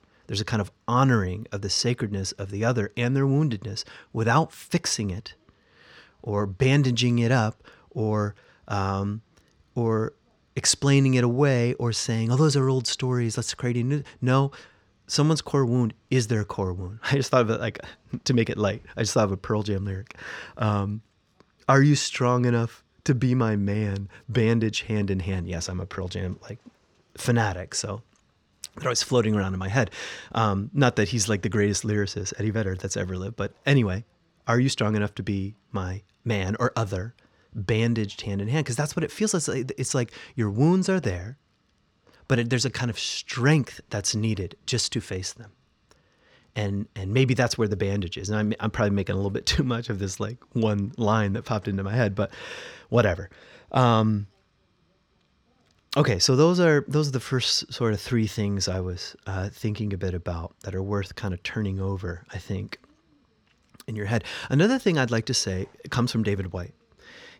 There's a kind of honoring of the sacredness of the other and their woundedness without fixing it, or bandaging it up, or um, or explaining it away, or saying, "Oh, those are old stories. That's crazy." No, someone's core wound is their core wound. I just thought of it like to make it light. I just thought of a Pearl Jam lyric: um, "Are you strong enough to be my man? Bandage hand in hand." Yes, I'm a Pearl Jam like fanatic. So always floating around in my head um, not that he's like the greatest lyricist eddie vedder that's ever lived but anyway are you strong enough to be my man or other bandaged hand in hand because that's what it feels like it's like your wounds are there but it, there's a kind of strength that's needed just to face them and and maybe that's where the bandage is and i'm i'm probably making a little bit too much of this like one line that popped into my head but whatever um Okay, so those are those are the first sort of three things I was uh, thinking a bit about that are worth kind of turning over. I think, in your head, another thing I'd like to say comes from David White.